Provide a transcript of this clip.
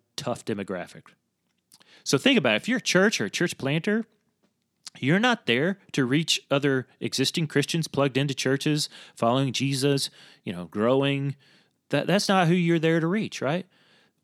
tough demographic. So think about it. if you're a church or a church planter, you're not there to reach other existing Christians plugged into churches, following Jesus, you know, growing. That that's not who you're there to reach, right?